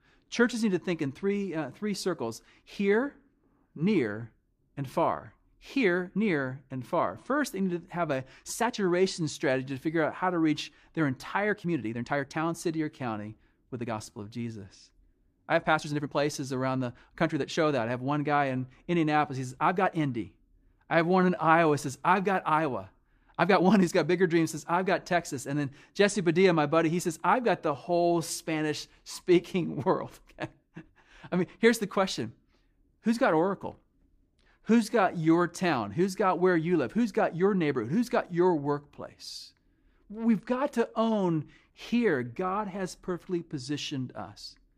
Churches need to think in three, uh, three circles here, near, and far. Here, near, and far. First, they need to have a saturation strategy to figure out how to reach their entire community, their entire town, city, or county with the gospel of Jesus. I have pastors in different places around the country that show that. I have one guy in Indianapolis, he says, I've got Indy. I have one in Iowa, he says, I've got Iowa. I've got one who's got bigger dreams. Says I've got Texas, and then Jesse Padilla, my buddy, he says I've got the whole Spanish-speaking world. Okay? I mean, here's the question: Who's got Oracle? Who's got your town? Who's got where you live? Who's got your neighborhood? Who's got your workplace? We've got to own here. God has perfectly positioned us.